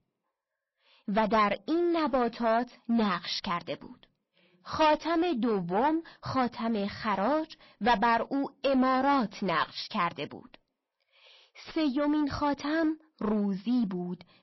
و در این نباتات نقش کرده بود خاتم دوم خاتم خراج و بر او امارات نقش کرده بود سیومین خاتم روزی بود